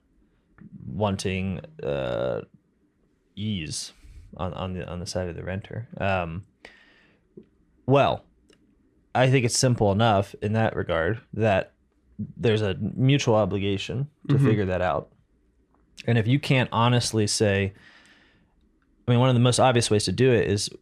wanting uh, ease on on the, on the side of the renter um, well I think it's simple enough in that regard that there's a mutual obligation to mm-hmm. figure that out and if you can't honestly say i mean one of the most obvious ways to do it is